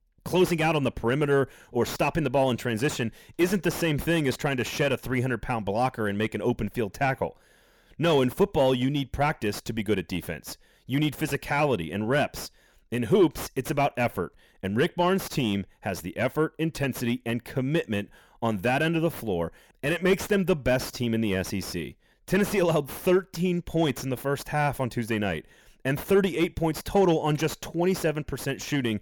Closing out on the perimeter or stopping the ball in transition isn't the same thing as trying to shed a 300 pound blocker and make an open field tackle. No, in football, you need practice to be good at defense, you need physicality and reps. In hoops, it's about effort. And Rick Barnes' team has the effort, intensity, and commitment on that end of the floor, and it makes them the best team in the SEC. Tennessee allowed 13 points in the first half on Tuesday night, and 38 points total on just 27% shooting